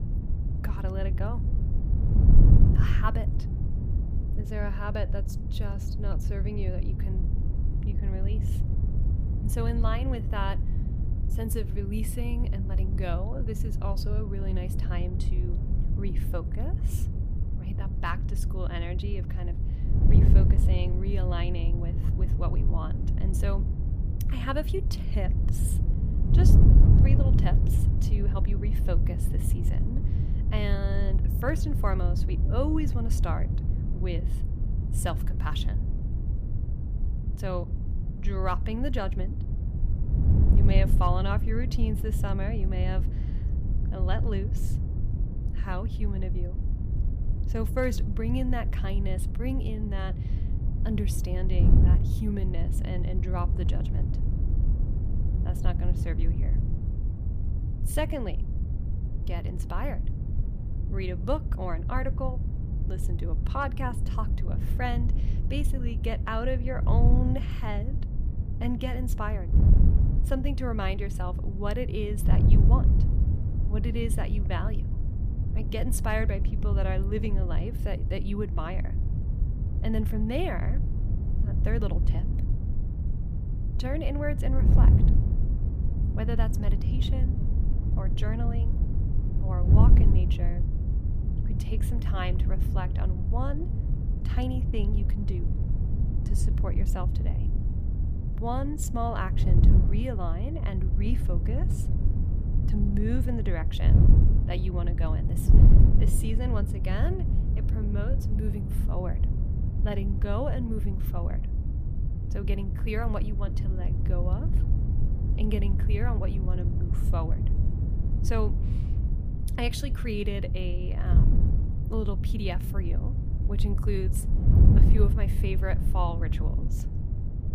got to let it go a habit is there a habit that's just not serving you that you can you can release and so in line with that sense of releasing and letting go this is also a really nice time to refocus right that back to school energy of kind of refocusing realigning with with what we want and so i have a few tips just three little tips to help you refocus this season and first and foremost, we always want to start with self compassion. So, dropping the judgment. You may have fallen off your routines this summer. You may have let loose. How human of you. So, first, bring in that kindness, bring in that understanding, that humanness, and, and drop the judgment. That's not going to serve you here. Secondly, get inspired. Read a book or an article, listen to a podcast, talk to a friend. Basically get out of your own head and get inspired. Something to remind yourself what it is that you want, what it is that you value. Get inspired by people that are living a life that that you admire. And then from there, that third little tip, turn inwards and reflect. Whether that's meditation or journaling or walk in nature can take some time to reflect on one tiny thing you can do to support yourself today. One small action to realign and refocus, to move in the direction that you want to go in this this season once again, it promotes moving forward, letting go and moving forward. So getting clear on what you want to let go of and getting clear on what you want to move forward. So I actually created a, um, a little PDF for you, which includes a few of my favorite fall rituals,